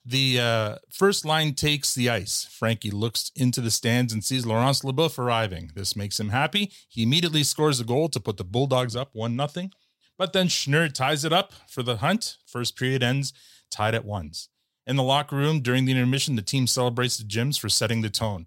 The uh, first line takes the ice. Frankie looks into the stands and sees Laurence Leboeuf arriving. This makes him happy. He immediately scores a goal to put the Bulldogs up 1-0. But then Schnur ties it up for the hunt. First period ends tied at ones. In the locker room during the intermission, the team celebrates the gyms for setting the tone.